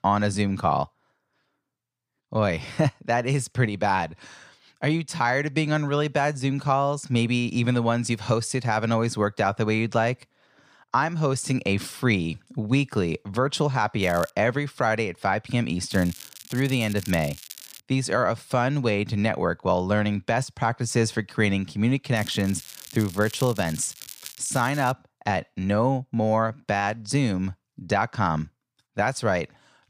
on a Zoom call? Oi, that is pretty bad are you tired of being on really bad zoom calls maybe even the ones you've hosted haven't always worked out the way you'd like i'm hosting a free weekly virtual happy hour every friday at 5 p.m eastern through the end of may these are a fun way to network while learning best practices for creating community connections through virtual events sign up at nomorebadzoom.com that's right